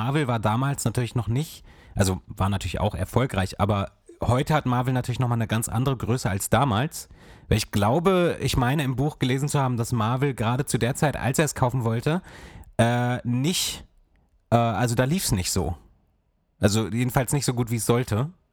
war damals natürlich noch nicht, also war natürlich auch erfolgreich, aber heute hat Marvel natürlich nochmal eine ganz andere Größe als damals, weil ich glaube, ich meine im Buch gelesen zu haben, dass Marvel gerade zu der Zeit, als er es kaufen wollte, äh, nicht, äh, also da lief es nicht so, also jedenfalls nicht so gut, wie es sollte.